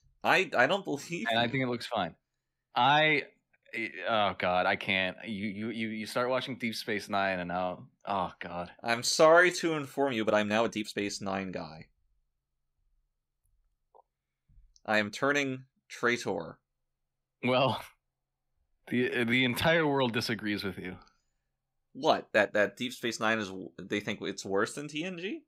I, I don't believe, and it. I think it looks fine. I. Oh god, I can't. You, you you start watching Deep Space 9 and now, oh god. I'm sorry to inform you but I'm now a Deep Space 9 guy. I am turning traitor. Well, the the entire world disagrees with you. What? That that Deep Space 9 is they think it's worse than TNG?